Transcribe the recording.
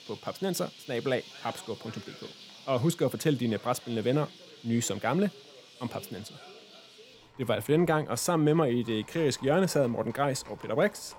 på papsnenser, Og husk at fortælle dine brætspillende venner, nye som gamle, om papsnenser. Det var det for denne gang, og sammen med mig i det kritiske hjørne sad Morten Greis og Peter Brix.